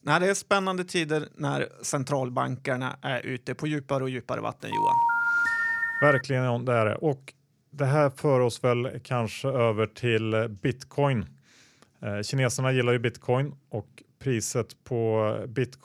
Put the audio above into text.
Nej, det är spännande tider när centralbankerna är ute på djupare och djupare vatten Johan. Verkligen, det är det. Och det här för oss väl kanske över till bitcoin. Kineserna gillar ju bitcoin och priset på